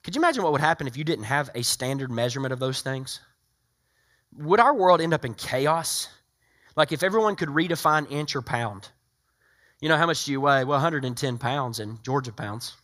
could you imagine what would happen if you didn't have a standard measurement of those things? Would our world end up in chaos? Like if everyone could redefine inch or pound. You know, how much do you weigh? Well, 110 pounds in Georgia pounds.